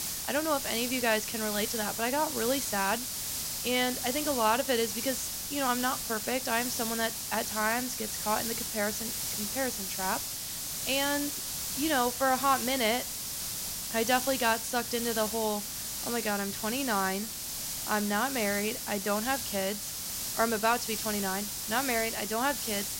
I don't know if any of you guys can relate to that, but I got really sad. And I think a lot of it is because, you know, I'm not perfect. I am someone that at times gets caught in the comparison comparison trap. And, you know, for a hot minute, I definitely got sucked into the whole, "Oh my god, I'm 29." I'm not married. I don't have kids, or I'm about to be 29. Not married. I don't have kids.